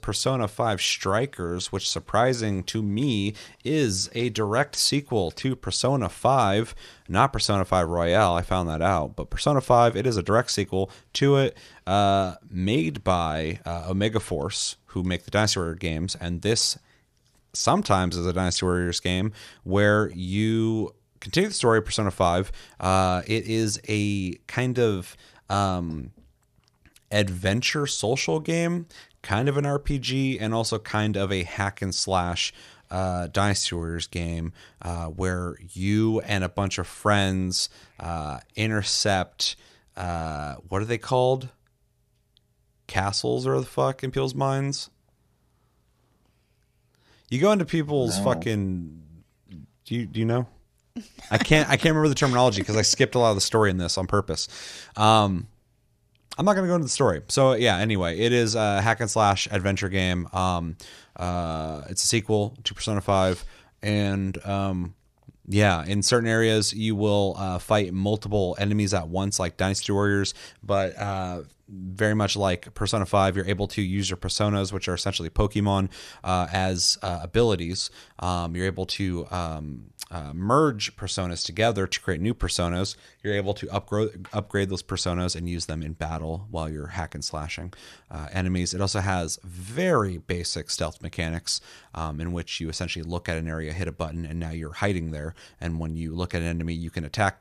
Persona 5 Strikers, which, surprising to me, is a direct sequel to Persona 5. Not Persona 5 Royale, I found that out. But Persona 5, it is a direct sequel to it, uh, made by uh, Omega Force, who make the Dynasty Warrior games. And this sometimes is a Dynasty Warriors game where you. Continue the story, Persona Five. Uh it is a kind of um adventure social game, kind of an RPG, and also kind of a hack and slash uh dinosaurs game uh where you and a bunch of friends uh intercept uh what are they called? Castles or the fuck in people's minds. You go into people's fucking do you, do you know? I can't. I can't remember the terminology because I skipped a lot of the story in this on purpose. Um, I'm not going to go into the story. So yeah. Anyway, it is a hack and slash adventure game. Um, uh, it's a sequel to Persona Five, and um, yeah, in certain areas you will uh, fight multiple enemies at once, like Dynasty Warriors. But uh, very much like Persona Five, you're able to use your personas, which are essentially Pokemon, uh, as uh, abilities. Um, you're able to. Um, uh, merge personas together to create new personas you're able to upgrade upgrade those personas and use them in battle while you're hack and slashing uh, enemies it also has very basic stealth mechanics um, in which you essentially look at an area hit a button and now you're hiding there and when you look at an enemy you can attack